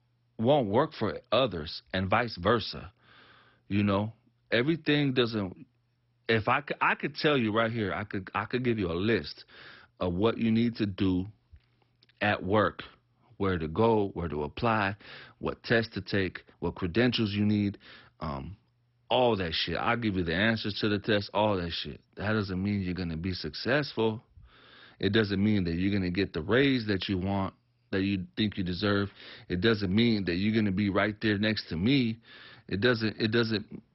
won't work for others and vice versa you know everything doesn't if i could i could tell you right here i could i could give you a list of what you need to do at work where to go where to apply what tests to take what credentials you need um all that shit i'll give you the answers to the test, all that shit that doesn't mean you're going to be successful it doesn't mean that you're going to get the raise that you want that you think you deserve. It doesn't mean that you're going to be right there next to me. It doesn't it doesn't